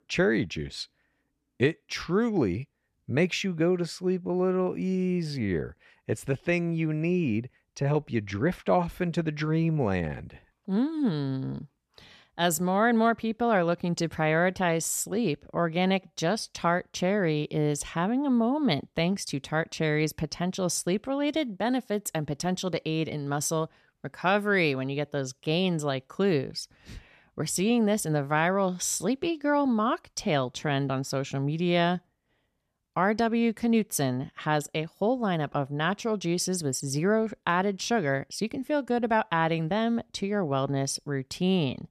Cherry Juice. It truly makes you go to sleep a little easier. It's the thing you need to help you drift off into the dreamland. Mm. As more and more people are looking to prioritize sleep, organic just tart cherry is having a moment thanks to tart cherry's potential sleep-related benefits and potential to aid in muscle recovery when you get those gains like clues. We're seeing this in the viral sleepy girl mocktail trend on social media. RW Knutsen has a whole lineup of natural juices with zero added sugar, so you can feel good about adding them to your wellness routine.